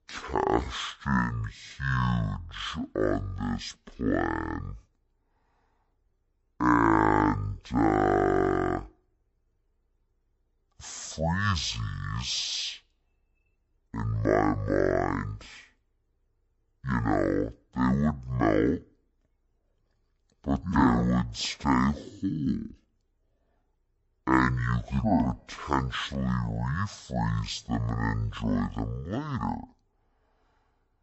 cashed in huge on this plan and uh freezies in my mind you know they would melt but yeah. they would stay whole and you could True. potentially refreeze them and enjoy them later